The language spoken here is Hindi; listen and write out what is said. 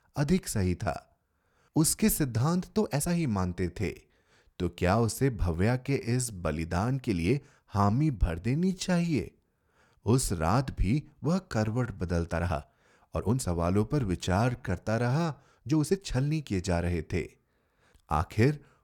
अधिक सही था उसके सिद्धांत तो ऐसा ही मानते थे तो क्या उसे भव्या के इस बलिदान के लिए हामी भर देनी चाहिए उस रात भी वह करवट बदलता रहा और उन सवालों पर विचार करता रहा जो उसे छलनी किए जा रहे थे आखिर